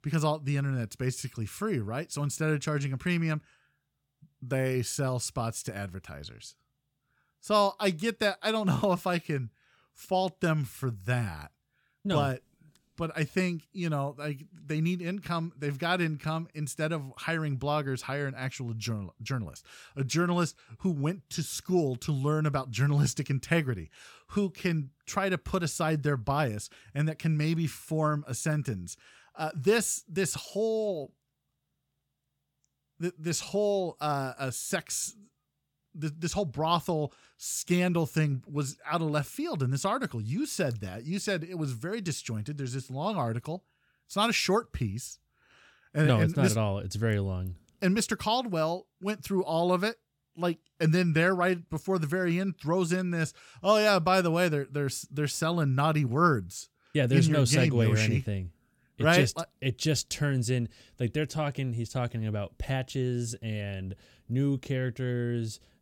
because all the internet's basically free, right? So instead of charging a premium, they sell spots to advertisers. So I get that I don't know if I can fault them for that. No. But but I think, you know, like they need income. They've got income instead of hiring bloggers, hire an actual journal, journalist, a journalist who went to school to learn about journalistic integrity, who can try to put aside their bias and that can maybe form a sentence. Uh, this this whole th- this whole uh, uh, sex th- this whole brothel scandal thing was out of left field. In this article, you said that you said it was very disjointed. There's this long article; it's not a short piece. And, no, and it's not this, at all. It's very long. And Mister Caldwell went through all of it, like, and then there, right before the very end, throws in this. Oh yeah, by the way, they're they're, they're selling naughty words. Yeah, there's no game, segue Yoshi. or anything. It, right? just, it just turns in like they're talking. He's talking about patches and new characters